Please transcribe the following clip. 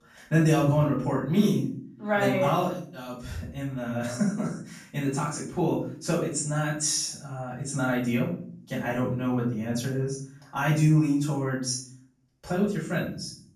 Then they all go and report me. Right. Then I'll end up in the in the toxic pool. So it's not uh, it's not ideal. Again, I don't know what the answer is. I do lean towards play with your friends.